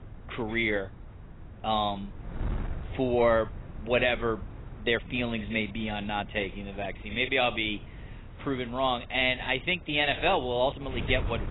career um, for, whatever their feelings may be on not taking the vaccine. Maybe I'll be proven wrong. And I think the NFL will ultimately get what it